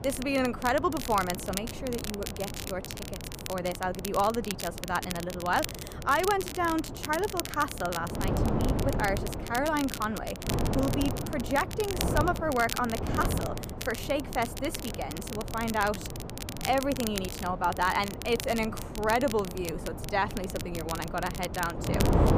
This will be an incredible performance, so make sure that you get your tickets for this. I'll give you all the details for that in a little while. I went down to Charleville Castle last night to meet with artist Caroline Conway. Who will be projecting some of her work on the castle for Shakefest this weekend? So we'll find out everything you need to know about that. And it's an incredible view, so it's definitely something you're going to head down to.